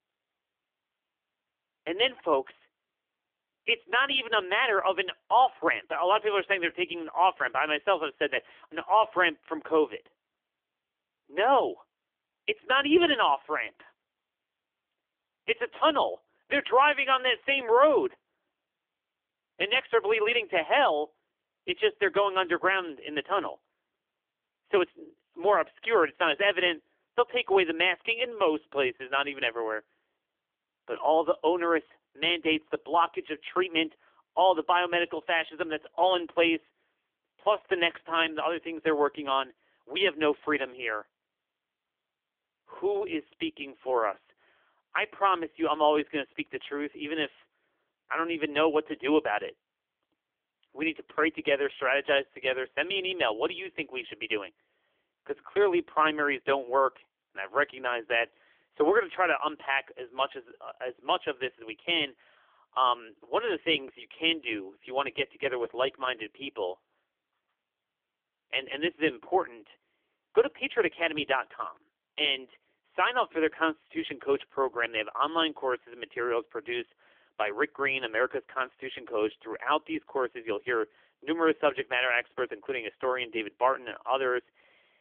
And then, folks, it's not even a matter of an off ramp. A lot of people are saying they're taking an off ramp. I myself have said that an off ramp from COVID. No, it's not even an off ramp. It's a tunnel. They're driving on that same road, inexorably leading to hell. It's just they're going underground in the tunnel. So it's more obscured, it's not as evident. They'll take away the masking in most places, not even everywhere. But all the onerous mandates, the blockage of treatment, all the biomedical fascism that's all in place, plus the next time, the other things they're working on, we have no freedom here. Who is speaking for us? I promise you, I'm always going to speak the truth, even if I don't even know what to do about it. We need to pray together, strategize together. Send me an email. What do you think we should be doing? Because clearly, primaries don't work, and I've recognized that. So we're gonna to try to unpack as much as as much of this as we can. Um, one of the things you can do if you want to get together with like minded people, and and this is important, go to patriotacademy.com and sign up for their Constitution Coach program. They have online courses and materials produced by Rick Green, America's Constitution Coach. Throughout these courses, you'll hear numerous subject matter experts, including historian David Barton and others